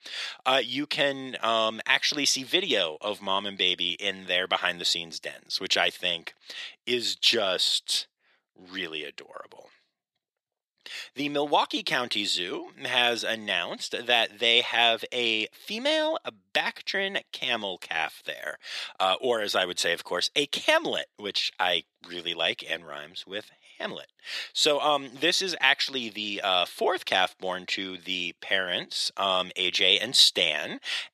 you can um Actually, see video of mom and baby in their behind the scenes dens, which I think is just really adorable. The Milwaukee County Zoo has announced that they have a female Bactrian camel calf there. Uh, or, as I would say, of course, a Camlet, which I really like and rhymes with Hamlet. So, um, this is actually the uh, fourth calf born to the parents, um, AJ and Stan.